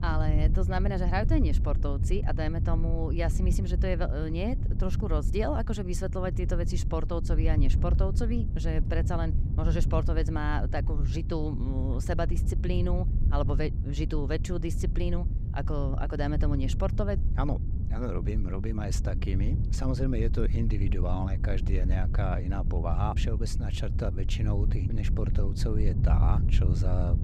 Ale to znamená, že hrajú to aj nešportovci a dajme tomu, ja si myslím, že to je nie, trošku rozdiel, akože vysvetľovať tieto veci športovcovi a nešportovcovi, že predsa len, možno, že športovec má takú žitú sebadisciplínu, alebo ve, žitú väčšiu disciplínu, ako, ako dajme tomu nešportovec. Áno. Áno, robím, robím aj s takými. Samozrejme je to individuálne, každý je nejaká iná povaha. Všeobecná čarta väčšinou tých nešportovcov je tá, čo za